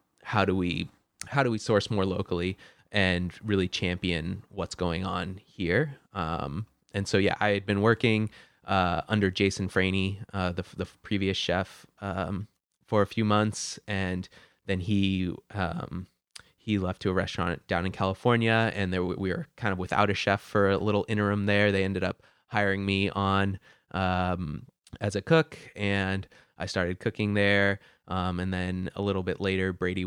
how do we how do we source more locally and really champion what's going on here um, and so yeah, I had been working uh, under Jason Franey uh, the the previous chef um for a few months, and then he um, he left to a restaurant down in California, and there we were kind of without a chef for a little interim. There, they ended up hiring me on um, as a cook, and I started cooking there. Um, and then a little bit later, Brady